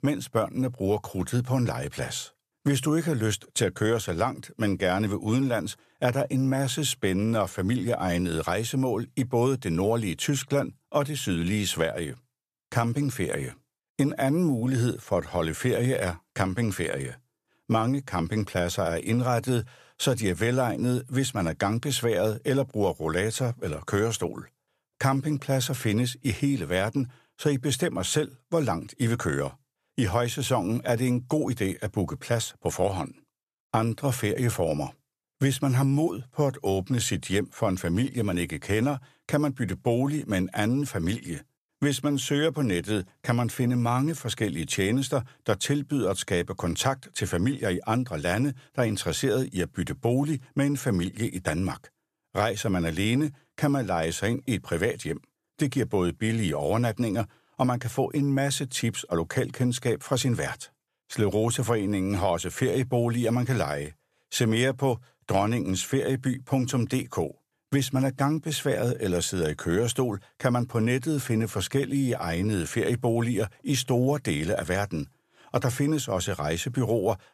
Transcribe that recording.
mens børnene bruger krudtet på en legeplads. Hvis du ikke har lyst til at køre så langt, men gerne vil udenlands, er der en masse spændende og familieegnede rejsemål i både det nordlige Tyskland og det sydlige Sverige campingferie. En anden mulighed for at holde ferie er campingferie. Mange campingpladser er indrettet, så de er velegnet, hvis man er gangbesværet eller bruger rollator eller kørestol. Campingpladser findes i hele verden, så I bestemmer selv, hvor langt I vil køre. I højsæsonen er det en god idé at booke plads på forhånd. Andre ferieformer. Hvis man har mod på at åbne sit hjem for en familie, man ikke kender, kan man bytte bolig med en anden familie, hvis man søger på nettet, kan man finde mange forskellige tjenester, der tilbyder at skabe kontakt til familier i andre lande, der er interesseret i at bytte bolig med en familie i Danmark. Rejser man alene, kan man lege sig ind i et privat hjem. Det giver både billige overnatninger, og man kan få en masse tips og lokalkendskab fra sin vært. Sleroseforeningen har også ferieboliger, og man kan lege. Se mere på dronningensferieby.dk. Hvis man er gangbesværet eller sidder i kørestol, kan man på nettet finde forskellige egnede ferieboliger i store dele af verden. Og der findes også rejsebyråer,